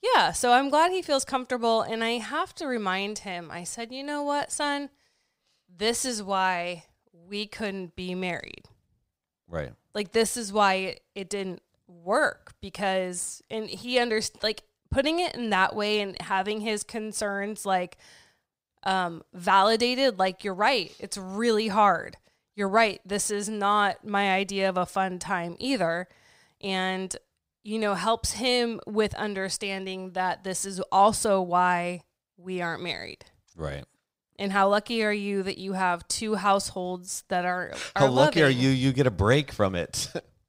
yeah, so I'm glad he feels comfortable, and I have to remind him. I said, you know what, son? This is why we couldn't be married, right? Like this is why it didn't work because. And he underst Like putting it in that way and having his concerns, like. Um validated like you're right, it's really hard you're right. this is not my idea of a fun time either, and you know helps him with understanding that this is also why we aren't married right and how lucky are you that you have two households that are, are how lucky loving. are you you get a break from it